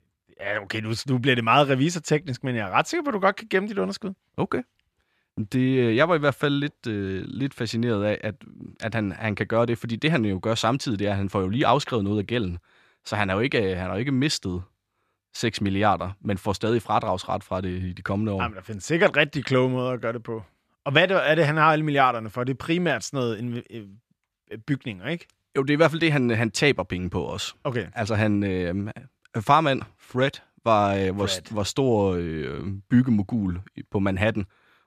ja, okay, nu bliver det meget revisorteknisk, men jeg er ret sikker på, at du godt kan gemme dit underskud. Okay. Det, jeg var i hvert fald lidt, øh, lidt fascineret af, at, at han, han kan gøre det, fordi det, han jo gør samtidig, det er, at han får jo lige afskrevet noget af gælden. Så han har jo ikke mistet 6 milliarder, men får stadig fradragsret fra det i de kommende år. Ej, men der findes sikkert rigtig kloge måder at gøre det på. Og hvad er det, han har alle milliarderne for? Det er primært sådan noget øh, bygninger, ikke? Jo, det er i hvert fald det, han, han taber penge på også. Okay. Altså, han, øh, farmand Fred var, øh, Fred. var, var stor øh, byggemogul på Manhattan.